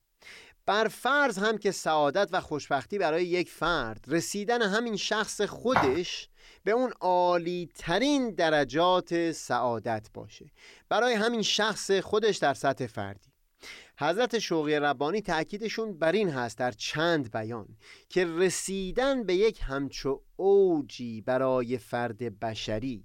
بر فرض هم که سعادت و خوشبختی برای یک فرد رسیدن همین شخص خودش به اون عالی ترین درجات سعادت باشه برای همین شخص خودش در سطح فردی حضرت شوقی ربانی تاکیدشون بر این هست در چند بیان که رسیدن به یک همچو اوجی برای فرد بشری